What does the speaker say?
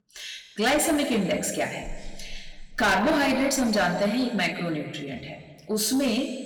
glycaemic index क्या है carbohydrates हम जानते हैं एक माइक्रोन्यूट्रियट है उसमें